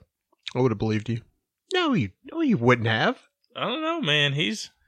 I would have believed you. No, you, no, you wouldn't have. I don't know, man. He's...